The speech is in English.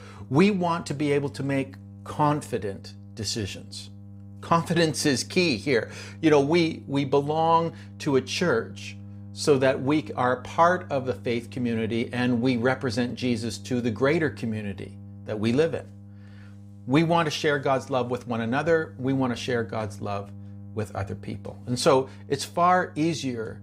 we want to be able to make confident decisions. Confidence is key here. You know, we we belong to a church so that we are part of the faith community and we represent Jesus to the greater community that we live in. We want to share God's love with one another, we want to share God's love with other people. And so, it's far easier